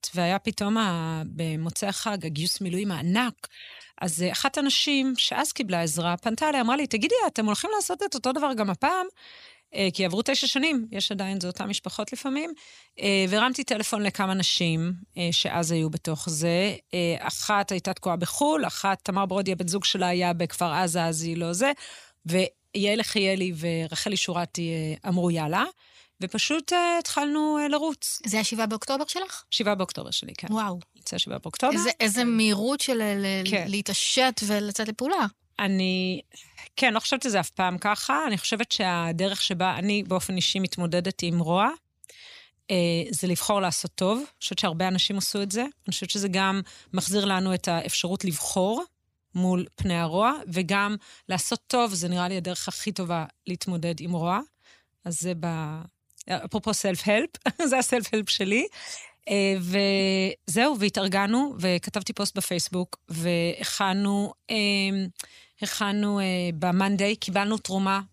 והיה פתאום במוצאי החג הגיוס מילואים הענק, אז אחת הנשים שאז קיבלה עזרה, פנתה אליה, אמרה לי, תגידי, אתם הולכים לעשות את אותו דבר גם הפעם? כי עברו תשע שנים, יש עדיין, זה אותן משפחות לפעמים. והרמתי טלפון לכמה נשים שאז היו בתוך זה. אחת הייתה תקועה בחו"ל, אחת, תמר ברודי, הבן זוג שלה היה בכפר עזה, אז היא לא זה. ויהי לחיאלי ורחלי שורתי אמרו יאללה. ופשוט uh, התחלנו uh, לרוץ. זה היה 7 באוקטובר שלך? 7 באוקטובר שלי, כן. וואו. נמצא 7 באוקטובר. איזה, איזה מהירות של ל- כן. להתעשת ולצאת לפעולה. אני... כן, לא חשבתי על זה אף פעם ככה. אני חושבת שהדרך שבה אני באופן אישי מתמודדת עם רוע, אה, זה לבחור לעשות טוב. אני חושבת שהרבה אנשים עשו את זה. אני חושבת שזה גם מחזיר לנו את האפשרות לבחור מול פני הרוע, וגם לעשות טוב זה נראה לי הדרך הכי טובה להתמודד עם רוע. אז זה ב... אפרופו uh, סלף-הלפ, זה הסלף-הלפ שלי. Uh, וזהו, והתארגנו, וכתבתי פוסט בפייסבוק, והכנו uh, uh, ב-Monday, קיבלנו תרומה